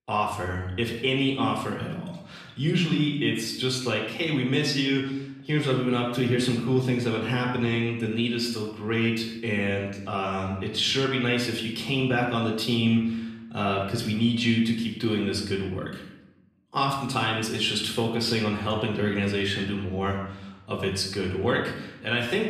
offer, if any offer at all. Usually it's just like, hey, we miss you. Here's what we've been up to. Here's some cool things that went happening. The need is still great. And um, it sure be nice if you came back on the team uh, because we need you to keep doing this good work. Oftentimes it's just focusing on helping the organization do more. Of its good work, and I think